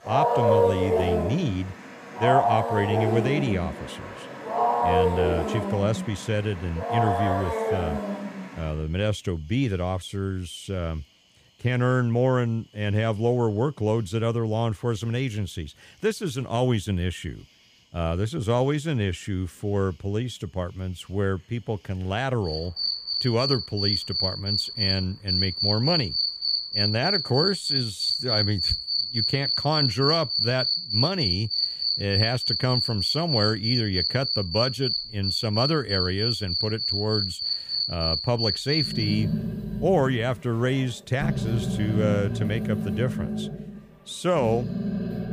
optimally they need, they're operating it with 80 officers. And uh, Chief Gillespie said in an interview with uh, uh, the Modesto B that officers. Uh, can earn more and, and have lower workloads at other law enforcement agencies. This isn't always an issue. Uh, this is always an issue for police departments where people can lateral to other police departments and and make more money. And that, of course, is, I mean, you can't conjure up that money. It has to come from somewhere. either you cut the budget in some other areas and put it towards uh, public safety. Or you have to raise taxes to, uh, to make up the difference. So,